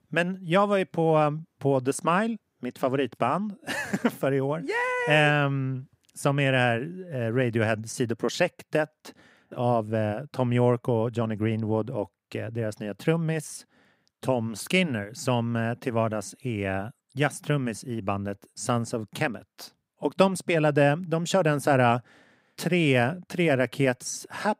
Men jag var ju på, på The Smile, mitt favoritband för i år Yay! Um, som är det här Radiohead-sidoprojektet av Tom York och Johnny Greenwood och deras nya trummis Tom Skinner som till vardags är jazztrummis i bandet Sons of Kemet. Och de spelade, de körde en så här tre-rakets tre